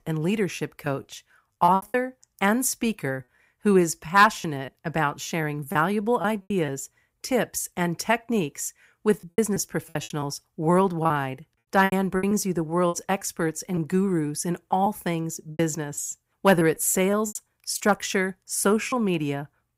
and leadership coach, author, and speaker who is passionate about sharing valuable ideas, tips, and techniques with business professionals worldwide. Diane brings you the world's experts and gurus in all things business, whether it's sales, structure, social media,